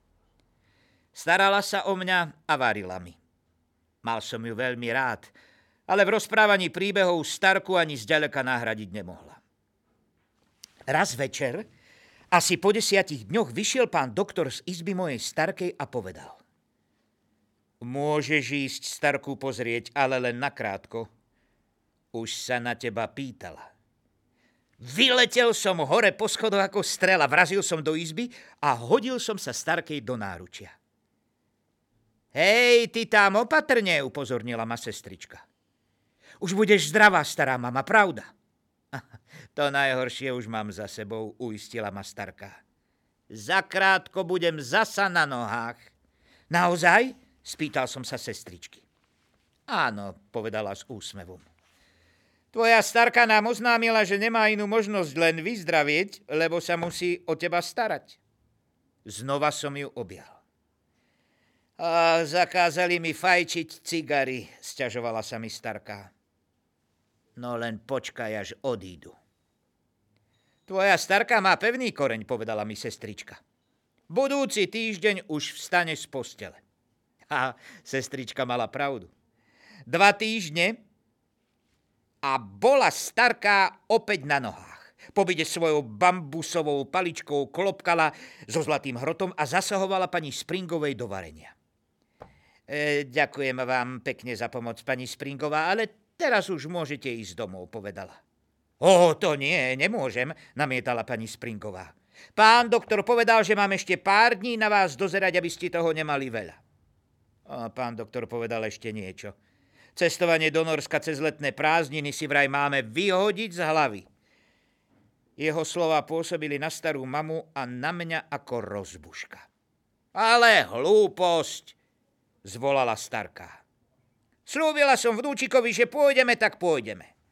Starala sa o mňa a varila mi. Mal som ju veľmi rád, ale v rozprávaní príbehov Starku ani zďaleka nahradiť nemohla. Raz večer, asi po desiatich dňoch, vyšiel pán doktor z izby mojej Starkej a povedal. Môžeš ísť Starku pozrieť, ale len nakrátko. Už sa na teba pýtala. Vyletel som hore po schodu ako strela, vrazil som do izby a hodil som sa starkej do náručia. Hej, ty tam opatrne, upozornila ma sestrička. Už budeš zdravá, stará mama, pravda. To najhoršie už mám za sebou, uistila ma starka. Zakrátko budem zasa na nohách. Naozaj? Spýtal som sa sestričky. Áno, povedala s úsmevom. Tvoja starka nám oznámila, že nemá inú možnosť len vyzdravieť, lebo sa musí o teba starať. Znova som ju objal. A zakázali mi fajčiť cigary, stiažovala sa mi starka. No len počkaj, až odídu. Tvoja starka má pevný koreň, povedala mi sestrička. Budúci týždeň už vstane z postele. A sestrička mala pravdu. Dva týždne a bola starká opäť na nohách. Pobide svojou bambusovou paličkou klopkala so zlatým hrotom a zasahovala pani Springovej do varenia. E, ďakujem vám pekne za pomoc, pani Springová, ale teraz už môžete ísť domov, povedala. O, to nie, nemôžem, namietala pani Springová. Pán doktor povedal, že mám ešte pár dní na vás dozerať, aby ste toho nemali veľa. A pán doktor povedal ešte niečo. Cestovanie do Norska cez letné prázdniny si vraj máme vyhodiť z hlavy. Jeho slova pôsobili na starú mamu a na mňa ako rozbuška. Ale hlúposť, zvolala starka. Slúbila som vnúčikovi, že pôjdeme, tak pôjdeme.